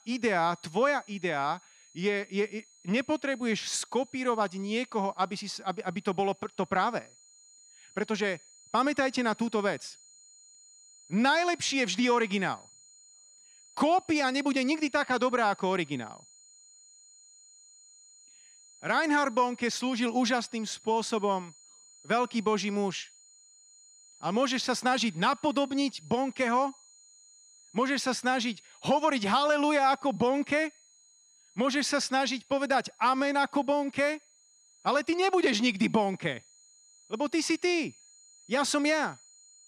idea, tvoja idea, je... je nepotrebuješ skopírovať niekoho, aby, si, aby, aby, to bolo pr- to práve. Pretože pamätajte na túto vec. Najlepší je vždy originál. Kópia nebude nikdy taká dobrá ako originál. Reinhard Bonke slúžil úžasným spôsobom veľký boží muž. A môžeš sa snažiť napodobniť Bonkeho? Môžeš sa snažiť hovoriť haleluja ako Bonke? Môžeš sa snažiť povedať amen ako bonke, ale ty nebudeš nikdy bonke, lebo ty si ty, ja som ja.